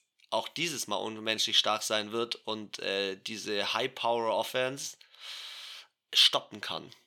auch dieses Mal unmenschlich stark sein wird und äh, diese High Power Offense stoppen kann